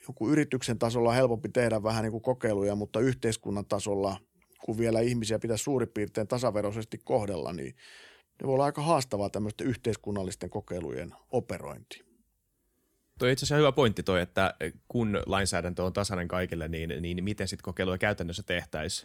yrityksen tasolla helpompi tehdä vähän niin kokeiluja, mutta yhteiskunnan tasolla, kun vielä ihmisiä pitäisi suurin piirtein tasaveroisesti kohdella, niin ne voi olla aika haastavaa tämmöistä yhteiskunnallisten kokeilujen operointi. Toi itse asiassa on hyvä pointti toi, että kun lainsäädäntö on tasainen kaikille, niin, niin miten sitten kokeiluja käytännössä